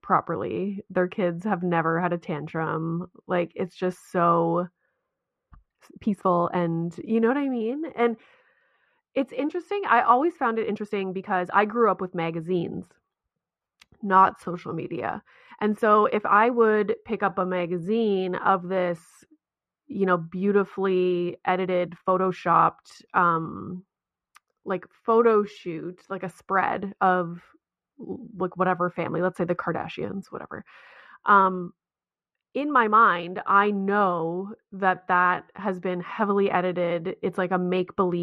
properly their kids have never had a tantrum like it's just so peaceful and you know what i mean and it's interesting i always found it interesting because i grew up with magazines not social media and so if i would pick up a magazine of this you know beautifully edited photoshopped um like photo shoot like a spread of like whatever family let's say the kardashians whatever um in my mind i know that that has been heavily edited it's like a make